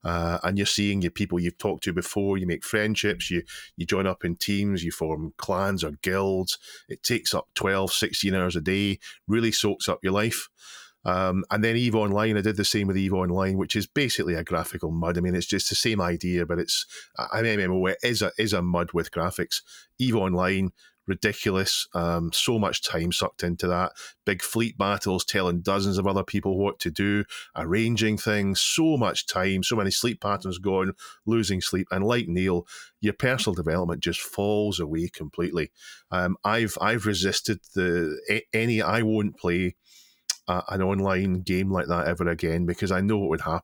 Uh, and you're seeing your people you've talked to before you make friendships you you join up in teams you form clans or guilds it takes up 12 16 hours a day really soaks up your life um, and then eve online i did the same with eve online which is basically a graphical mud i mean it's just the same idea but it's i MMO, it's a is a is a mud with graphics eve online ridiculous um so much time sucked into that big fleet battles telling dozens of other people what to do arranging things so much time so many sleep patterns gone losing sleep and like neil your personal development just falls away completely um i've i've resisted the any i won't play a, an online game like that ever again because i know what would